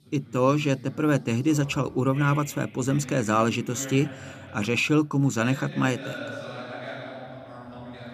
i to, že teprve tehdy začal urovnávat své pozemské záležitosti a řešil, komu zanechat majetek.